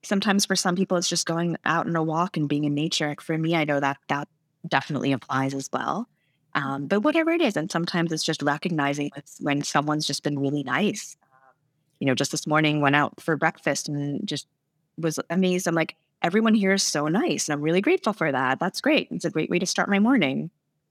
sometimes for some people, it's just going out and a walk and being in nature. For me, I know that that definitely applies as well. um But whatever it is, and sometimes it's just recognizing that when someone's just been really nice. Um, you know, just this morning, went out for breakfast and just was amazed. I'm like, everyone here is so nice, and I'm really grateful for that. That's great. It's a great way to start my morning.